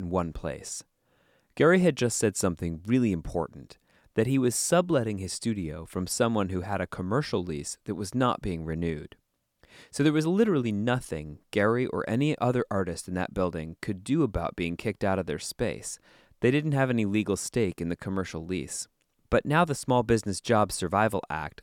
one place. Gary had just said something really important: that he was subletting his studio from someone who had a commercial lease that was not being renewed. So there was literally nothing Gary or any other artist in that building could do about being kicked out of their space. They didn't have any legal stake in the commercial lease. But now the Small Business Job Survival Act